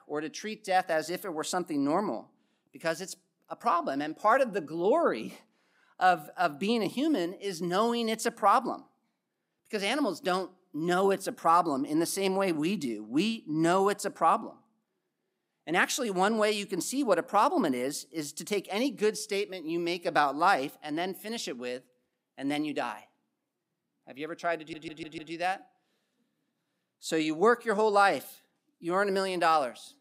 or to treat death as if it were something normal because it's a problem. And part of the glory of, of being a human is knowing it's a problem. Because animals don't know it's a problem in the same way we do. We know it's a problem. And actually, one way you can see what a problem it is is to take any good statement you make about life and then finish it with, and then you die. Have you ever tried to do that? So, you work your whole life, you earn a million dollars,